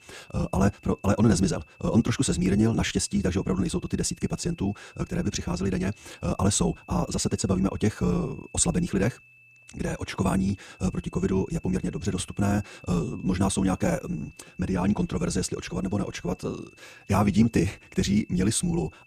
Ale, pro, ale on nezmizel. On trošku se zmírnil, naštěstí, takže opravdu nejsou to ty desítky pacientů, které by přicházely denně, ale jsou. A zase teď se bavíme o těch oslabených lidech. Kde očkování proti covidu je poměrně dobře dostupné? Možná jsou nějaké mediální kontroverze, jestli očkovat nebo neočkovat. Já vidím ty, kteří měli smůlu.